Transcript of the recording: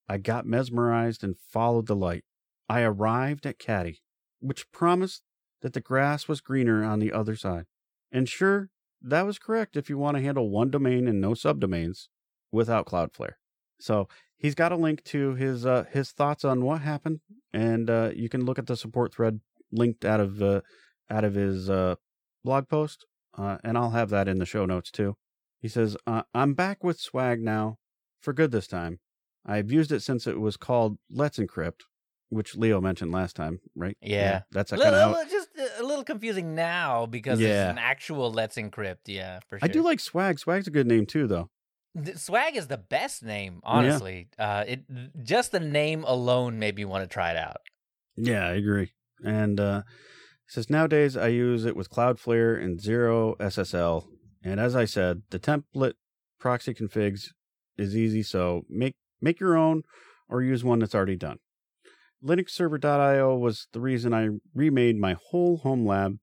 I got mesmerized and followed the light. I arrived at Caddy, which promised that the grass was greener on the other side. And sure, that was correct if you want to handle one domain and no subdomains without Cloudflare. So he's got a link to his, uh, his thoughts on what happened, and uh, you can look at the support thread linked out of, uh, out of his uh, blog post, uh, and I'll have that in the show notes too. He says, uh, "I'm back with Swag now for good this time. I've used it since it was called Let's Encrypt, which Leo mentioned last time, right? Yeah, yeah that's a little l- out... just a little confusing now because it's yeah. an actual Let's Encrypt. Yeah, for sure. I do like Swag. Swag's a good name too, though." Swag is the best name honestly. Yeah. Uh, it just the name alone made me want to try it out. Yeah, I agree. And uh it says nowadays I use it with Cloudflare and zero SSL and as I said the template proxy configs is easy so make make your own or use one that's already done. Linuxserver.io was the reason I remade my whole home lab